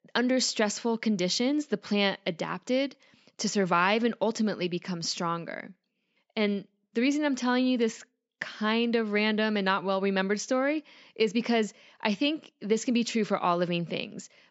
under stressful conditions the plant adapted to survive and ultimately become stronger. And the reason I'm telling you this kind of random and not well remembered story is because I think this can be true for all living things,